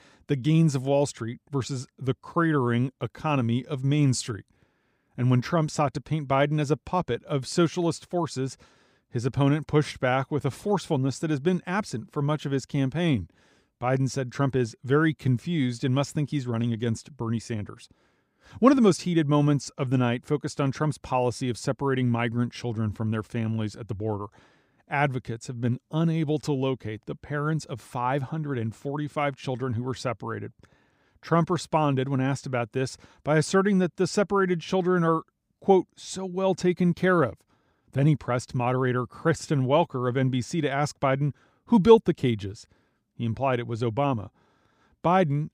the gains of Wall Street versus the cratering economy of Main Street. And when Trump sought to paint Biden as a puppet of socialist forces, his opponent pushed back with a forcefulness that has been absent for much of his campaign. Biden said Trump is very confused and must think he's running against Bernie Sanders. One of the most heated moments of the night focused on Trump's policy of separating migrant children from their families at the border. Advocates have been unable to locate the parents of 545 children who were separated. Trump responded when asked about this by asserting that the separated children are, quote, so well taken care of. Then he pressed moderator Kristen Welker of NBC to ask Biden who built the cages. He implied it was Obama. Biden,